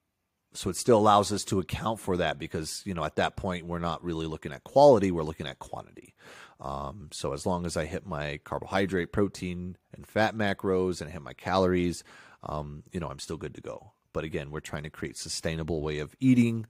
so it still allows us to account for that because, you know, at that point, we're not really looking at quality, we're looking at quantity. Um, so as long as I hit my carbohydrate, protein, and fat macros and I hit my calories, um, you know, I'm still good to go. But again, we're trying to create sustainable way of eating,